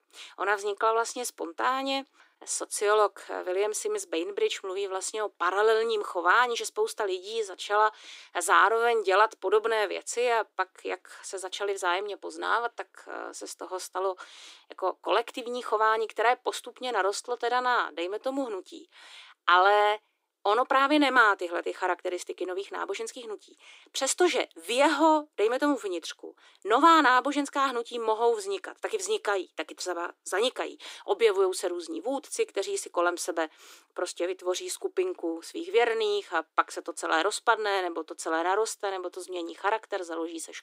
Ona vznikla vlastně spontánně. Sociolog William Sims Bainbridge mluví vlastně o paralelním chování, že spousta lidí začala zároveň dělat podobné věci a pak, jak se začaly vzájemně poznávat, tak se z toho stalo jako kolektivní chování, které postupně narostlo teda na, dejme tomu, hnutí ale ono právě nemá tyhle ty charakteristiky nových náboženských hnutí. Přestože v jeho, dejme tomu vnitřku, nová náboženská hnutí mohou vznikat, taky vznikají, taky třeba zanikají. Objevují se různí vůdci, kteří si kolem sebe prostě vytvoří skupinku svých věrných a pak se to celé rozpadne nebo to celé naroste nebo to změní charakter, založí se